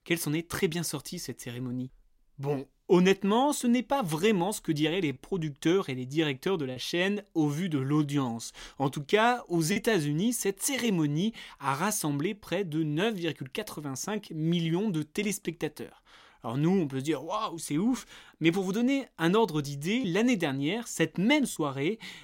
qu'elle s'en est très bien sortie, cette cérémonie. Bon. Honnêtement, ce n'est pas vraiment ce que diraient les producteurs et les directeurs de la chaîne au vu de l'audience. En tout cas, aux États-Unis, cette cérémonie a rassemblé près de 9,85 millions de téléspectateurs. Alors, nous, on peut se dire waouh, c'est ouf! Mais pour vous donner un ordre d'idée, l'année dernière, cette même soirée